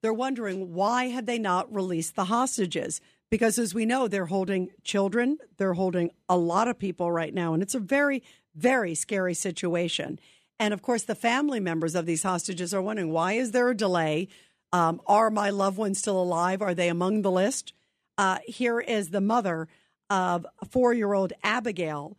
they're wondering why had they not released the hostages because as we know they're holding children they're holding a lot of people right now and it's a very very scary situation and of course the family members of these hostages are wondering why is there a delay um, are my loved ones still alive? Are they among the list? Uh, here is the mother of four year old Abigail.